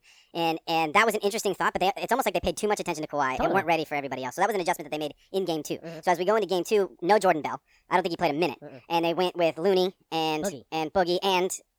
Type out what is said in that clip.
and and that was an interesting thought. But they it's almost like they paid too much attention to Kawhi totally. and weren't ready for everybody else. So that was an adjustment that they made in game two. Mm-hmm. So as we go into game two, no Jordan Bell. I don't think he played a minute, Mm-mm. and they went with Looney and Boogie. and Boogie and.